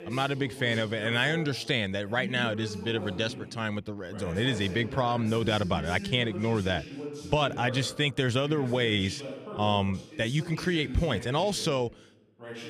I'm not a big fan of it. And I understand that right now it is a bit of a desperate time with the red zone. It is a big problem, no doubt about it. I can't ignore that. But I just think there's other ways um, that you can create points. And also,